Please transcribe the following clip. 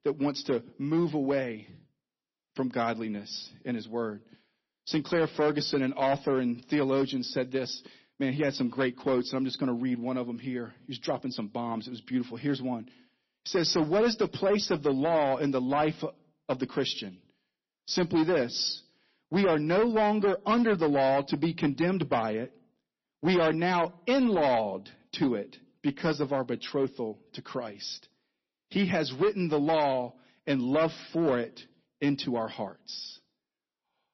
that wants to move away from godliness in his word. Sinclair Ferguson, an author and theologian, said this. man, he had some great quotes, and I'm just going to read one of them here. He's dropping some bombs. It was beautiful. Here's one. He says, "So what is the place of the law in the life of the Christian? Simply this: We are no longer under the law to be condemned by it. We are now inlawed to it." Because of our betrothal to Christ. He has written the law and love for it into our hearts.